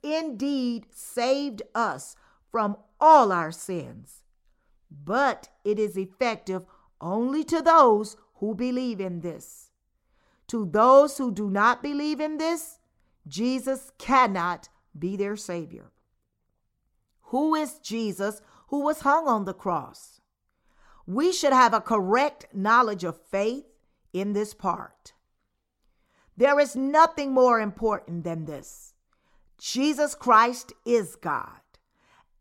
indeed saved us from all our sins, but it is effective only to those who believe in this. To those who do not believe in this, Jesus cannot be their Savior. Who is Jesus who was hung on the cross? We should have a correct knowledge of faith in this part. There is nothing more important than this. Jesus Christ is God.